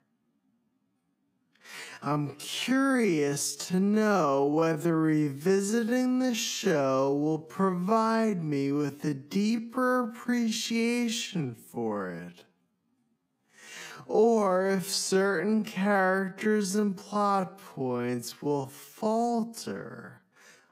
I'm curious to know whether revisiting the show will provide me with a deeper appreciation for it, or if certain characters and plot points will falter